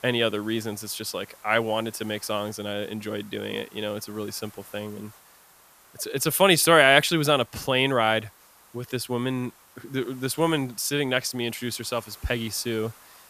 any other reasons. It's just like I wanted to make songs, and I enjoyed doing it. You know, it's a really simple thing, and it's—it's it's a funny story. I actually was on a plane ride with this woman. This woman sitting next to me introduced herself as Peggy Sue,